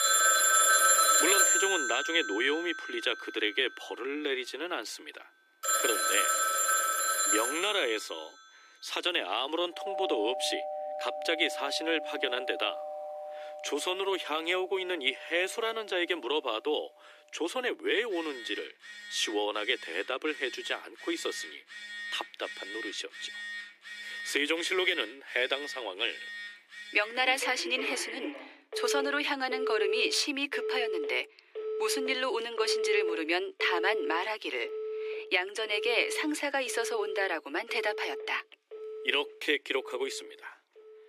물론 태종은 나중에 노여움이 풀리자 그들에게 벌을 내리지는 않습니다. 그런데 명나라에서 사전에 아무런 통보도 없이 갑자기 사신을 파견한 데다. 조선으로 향해 오고 있는 이 해수라는 자에게 물어봐도 조선에 왜 오는지를 시원하게 대답을 해주지 않고 있었으니 답답한 노릇이었죠. 세종실록에는 해당 상황을 명나라 사신인 해수는 조선으로 향하는 걸음이 심히 급하였는데 무슨 일로 오는 것인지를 물으면 다만 말하기를 양전에게 상사가 있어서 온다라고만 대답하였다. 이렇게 기록하고 있습니다.